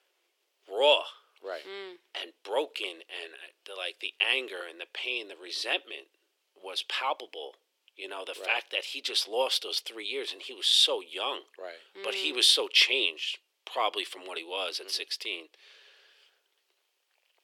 raw, right. mm. and broken, and the, like the anger and the pain, the resentment was palpable. You know, the right. fact that he just lost those three years and he was so young, right? But mm-hmm. he was so changed, probably from what he was at mm-hmm. sixteen.